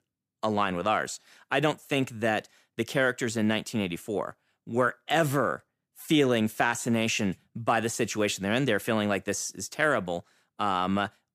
align with ours. I don't think that the characters in 1984 were ever feeling fascination by the situation they're in. They're feeling like this is terrible um,